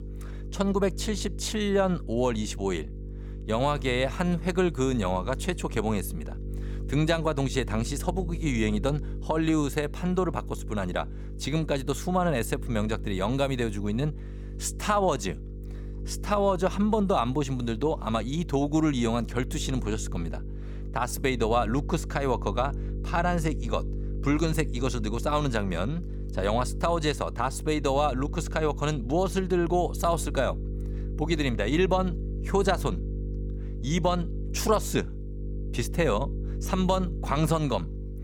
1977년 5월 25일 영화계에 한 획을 그은 영화가 최초 개봉했습니다. 등장과 동시에 당시 서부극이 유행이던 헐리우드의 판도를 바꿨을 뿐 아니라 지금까지도 수많은 sf 명작들이 영감이 되어주고 있는 스타워즈 스타워즈 한 번도 안 보신 분들도 아마 이 도구를 이용한 결투시는 보셨을 겁니다. 다스베이더와 루크 스카이워커가 파란색 이것, 붉은색 이것을 들고 싸우는 장면. 자, 영화 스타워즈에서 다스베이더와 루크 스카이워커는 무엇을 들고 싸웠을까요? 보기 드립니다. 1번 효자손. 2번 추러스. 비슷해요. 3번 광선검.